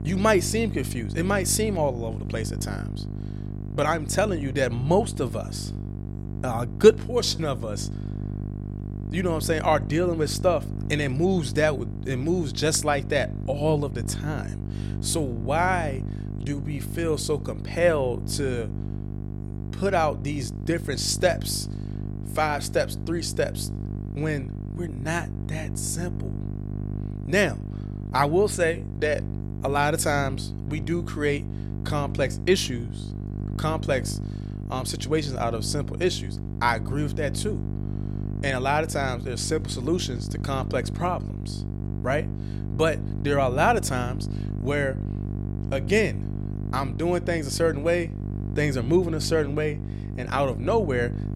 you might seem confused. It might seem all over the place at times, but I'm telling you that most of us a good portion of us you know what i'm saying are dealing with stuff and it moves that would it moves just like that all of the time so why do we feel so compelled to put out these different steps five steps three steps when we're not that simple now i will say that a lot of times we do create complex issues complex um, situations out of simple issues i agree with that too and a lot of times there's simple solutions to complex problems right but there are a lot of times where again i'm doing things a certain way things are moving a certain way and out of nowhere